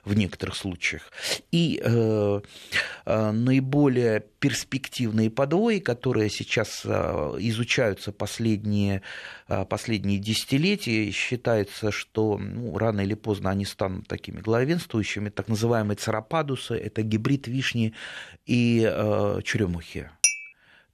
в некоторых случаях. И э, э, наиболее перспективные подводы которые сейчас изучаются последние, последние десятилетия, и считается, что ну, рано или поздно они станут такими главенствующими, так называемые царападусы, это гибрид вишни и э, черемухи.